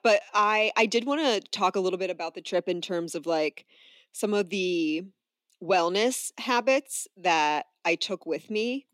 but I I did want to talk a little bit about the trip in terms of like some of the wellness habits that I took with me